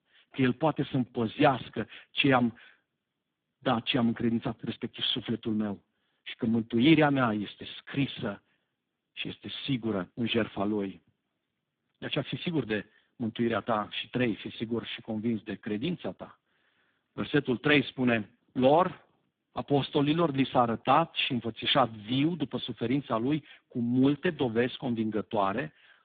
că El poate să împăzească păzească ce am dat, ce am încredințat, respectiv sufletul meu. Și că mântuirea mea este scrisă și este sigură în jerfa Lui. De aceea fi sigur de mântuirea ta și trei, fi sigur și convins de credința ta. Versetul 3 spune, lor, apostolilor, li s-a arătat și înfățișat viu după suferința lui cu multe dovezi convingătoare,